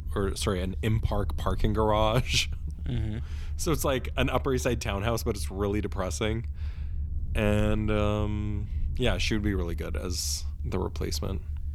or sorry, an in-park parking garage. mm-hmm. So it's like an Upper East Side Townhouse, but it's really depressing. And um yeah, she would be really good as the replacement.